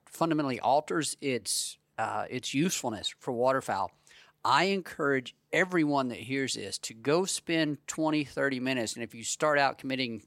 fundamentally alters its, uh, its usefulness for waterfowl I encourage everyone that hears this to go spend 20, 30 minutes, and if you start out committing